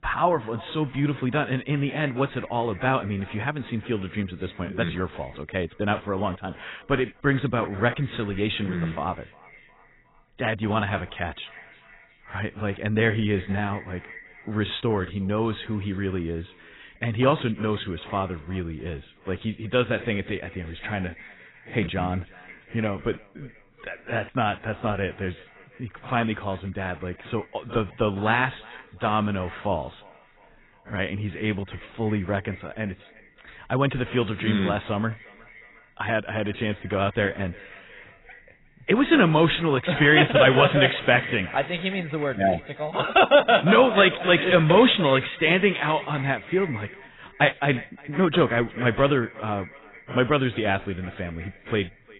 powerful and so beautifully done. And in the end, what's it all about? I mean, if you haven't seen Field of Dreams at this point, mm-hmm. that's your fault, okay? It's been out for a long time, but it brings about reconciliation mm-hmm. with the Father. Dad, do you want to have a catch? Right? Like, and there he is now like restored. He knows who he really is. And he also knows who his father really is. Like he he does that thing at the at the end where he's trying to, hey, John, mm-hmm. you know, but that, that's not that's not it. There's he finally calls him dad. Like, so the the last domino falls, right? And he's able to fully reconcile. And it's I went to the field of dreams mm-hmm. last summer. I had I had a chance to go out there and it was an emotional experience that I wasn't expecting. I think he means the word yeah. mystical. No, like, like emotional, like standing out on that field, and like, I, I, no joke. I, my brother, uh, my brother's the athlete in the family. He played